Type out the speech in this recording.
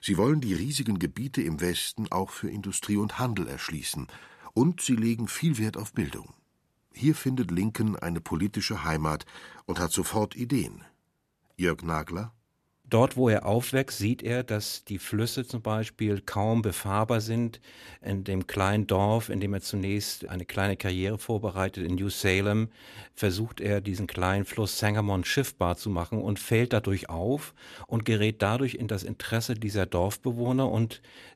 Sie wollen die riesigen Gebiete im Westen auch für Industrie und Handel erschließen. Und sie legen viel Wert auf Bildung. Hier findet Lincoln eine politische Heimat und hat sofort Ideen. Jörg Nagler. Dort, wo er aufwächst, sieht er, dass die Flüsse zum Beispiel kaum befahrbar sind. In dem kleinen Dorf, in dem er zunächst eine kleine Karriere vorbereitet, in New Salem, versucht er, diesen kleinen Fluss Sangamon schiffbar zu machen und fällt dadurch auf und gerät dadurch in das Interesse dieser Dorfbewohner. Und